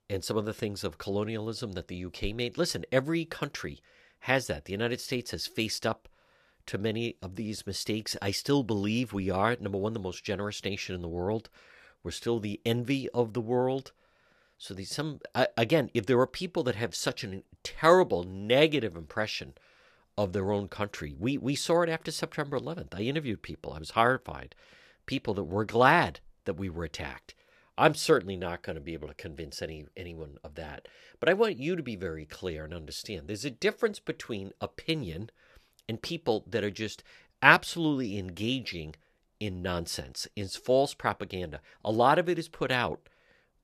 and some of the things of colonialism that the uk made listen every country has that the united states has faced up to many of these mistakes i still believe we are number one the most generous nation in the world we're still the envy of the world so these some I, again if there are people that have such a terrible negative impression of their own country we, we saw it after september 11th i interviewed people i was horrified people that were glad that we were attacked I'm certainly not going to be able to convince any, anyone of that. But I want you to be very clear and understand there's a difference between opinion and people that are just absolutely engaging in nonsense, in false propaganda. A lot of it is put out